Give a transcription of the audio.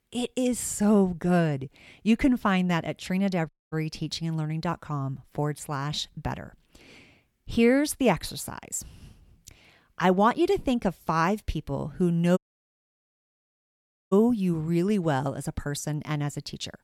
It is so good. You can find that at com forward slash better. Here's the exercise. I want you to think of five people who know you really well as a person and as a teacher.